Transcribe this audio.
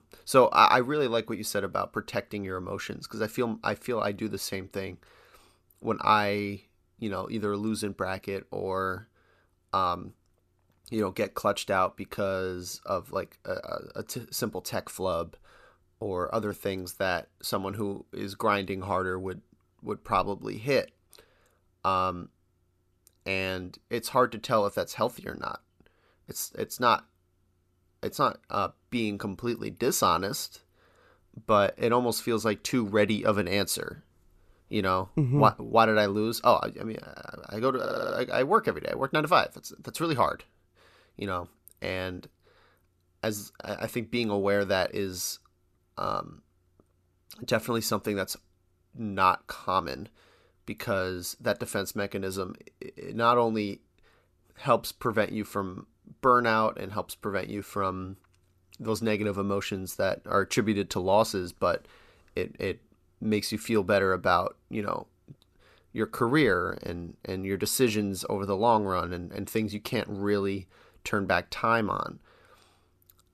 so i really like what you said about protecting your emotions because i feel i feel i do the same thing when i you know either lose in bracket or um you know get clutched out because of like a, a simple tech flub or other things that someone who is grinding harder would would probably hit um and it's hard to tell if that's healthy or not it's it's not it's not uh, being completely dishonest, but it almost feels like too ready of an answer. You know, mm-hmm. why, why did I lose? Oh, I mean, I go to, I work every day. I work nine to five. That's that's really hard. You know, and as I think, being aware that is um, definitely something that's not common because that defense mechanism it not only helps prevent you from burnout and helps prevent you from those negative emotions that are attributed to losses, but it it makes you feel better about, you know, your career and, and your decisions over the long run and, and things you can't really turn back time on.